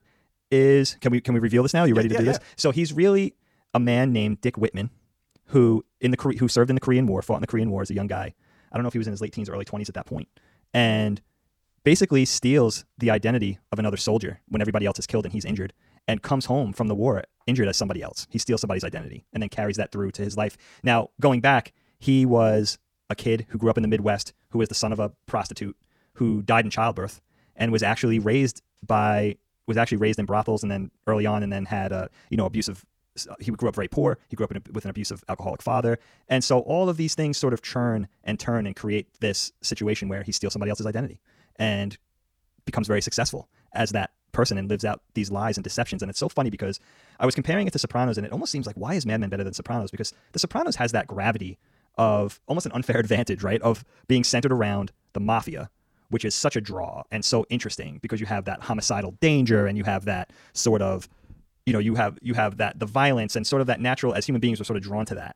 is can we can we reveal this now Are you yeah, ready to yeah, do yeah. this so he's really a man named Dick Whitman who in the Kore- who served in the Korean War fought in the Korean War as a young guy i don't know if he was in his late teens or early 20s at that point and basically steals the identity of another soldier when everybody else is killed and he's injured and comes home from the war injured as somebody else he steals somebody's identity and then carries that through to his life now going back he was a kid who grew up in the midwest who was the son of a prostitute who died in childbirth and was actually raised by was actually raised in brothels and then early on and then had a, you know abusive he grew up very poor he grew up in a, with an abusive alcoholic father and so all of these things sort of churn and turn and create this situation where he steals somebody else's identity and becomes very successful as that person and lives out these lies and deceptions and it's so funny because I was comparing it to Sopranos and it almost seems like why is Mad Men better than Sopranos because the Sopranos has that gravity of almost an unfair advantage right of being centered around the mafia which is such a draw and so interesting because you have that homicidal danger and you have that sort of you know you have you have that the violence and sort of that natural as human beings are sort of drawn to that